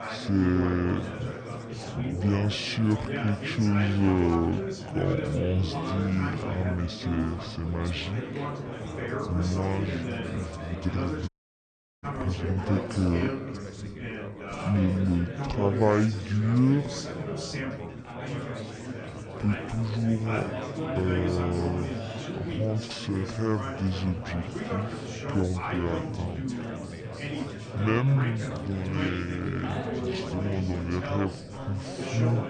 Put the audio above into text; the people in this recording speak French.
c'est bien sûr quelque chose euh, qu'on se dit, ah mais c'est, c'est magique. Mais moi, je, je voudrais représenter que le, le travail dur peut toujours euh, rendre ces rêves des objectifs qu'on peut atteindre. Même dans les, justement, dans les rêves plus fous,